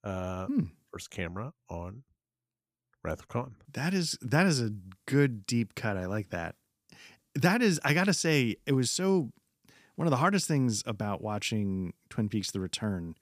Hmm. first camera on Wrath of Khan. That is that is a good deep cut. I like that. That is, I gotta say, it was so one of the hardest things about watching Twin Peaks: The Return.